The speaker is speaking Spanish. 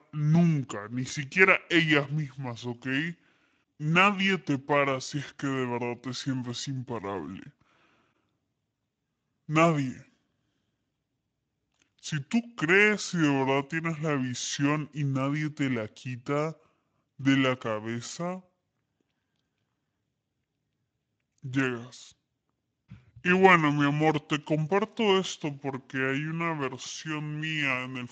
nunca, ni siquiera ellas mismas, ¿ok? Nadie te para si es que de verdad te sientes imparable. Nadie. Si tú crees y de verdad tienes la visión y nadie te la quita de la cabeza, llegas. Y bueno, mi amor, te comparto esto porque hay una versión mía en el